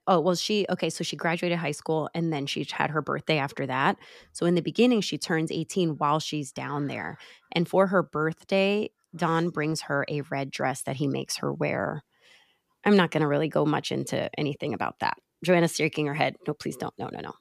Oh, well, she okay, so she graduated high school and then she had her birthday after that. So in the beginning, she turns eighteen while she's down there. And for her birthday, Don brings her a red dress that he makes her wear. I'm not gonna really go much into anything about that. Joanna's shaking her head. No, please don't, no, no, no.